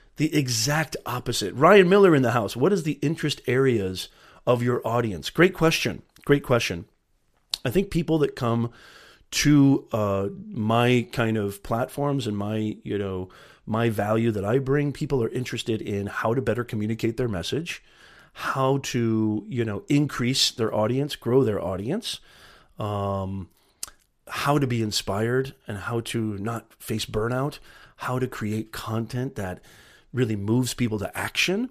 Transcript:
The exact opposite. Ryan Miller in the house. What is the interest areas of your audience? Great question. Great question. I think people that come to uh, my kind of platforms and my you know my value that i bring people are interested in how to better communicate their message how to you know increase their audience grow their audience um, how to be inspired and how to not face burnout how to create content that really moves people to action